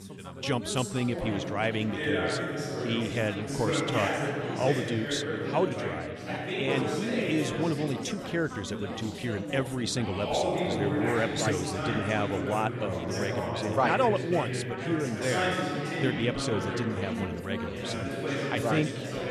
jump something if he was driving because he had, of course, taught all the Dukes how to drive. And he is one of only two characters, I believe, to appear in every single episode because there were episodes right. that didn't have a lot of the regulars in it. Right. Not all at once, but here and there, there'd be episodes that didn't have one of the regulars. And I right. think